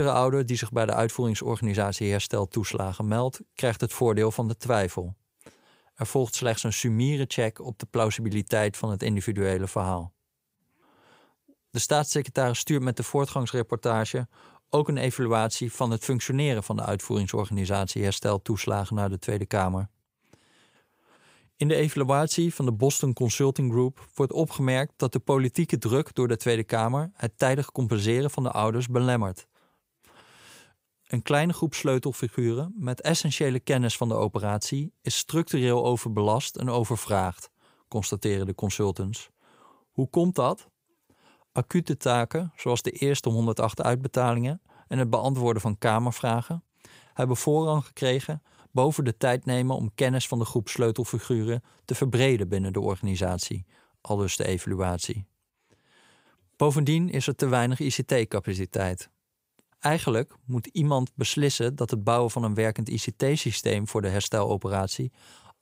ouder die zich bij de uitvoeringsorganisatie hersteltoeslagen meldt, krijgt het voordeel van de twijfel. Er volgt slechts een summire check op de plausibiliteit van het individuele verhaal. De staatssecretaris stuurt met de voortgangsreportage ook een evaluatie van het functioneren van de uitvoeringsorganisatie hersteltoeslagen naar de Tweede Kamer. In de evaluatie van de Boston Consulting Group wordt opgemerkt dat de politieke druk door de Tweede Kamer het tijdig compenseren van de ouders belemmert. Een kleine groep sleutelfiguren met essentiële kennis van de operatie is structureel overbelast en overvraagd, constateren de consultants. Hoe komt dat? Acute taken zoals de eerste 108 uitbetalingen en het beantwoorden van kamervragen hebben voorrang gekregen boven de tijd nemen om kennis van de groep sleutelfiguren te verbreden binnen de organisatie, al dus de evaluatie. Bovendien is er te weinig ICT-capaciteit. Eigenlijk moet iemand beslissen dat het bouwen van een werkend ICT-systeem voor de hersteloperatie